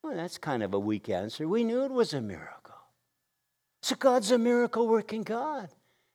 Well, that's kind of a weak answer. We knew it was a miracle. So God's a miracle-working God,